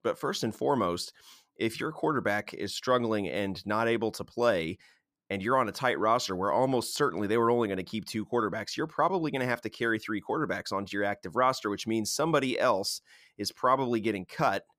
but first and foremost if your quarterback is struggling and not able to play and you're on a tight roster where almost certainly they were only going to keep two quarterbacks you're probably going to have to carry three quarterbacks onto your active roster which means somebody else is probably getting cut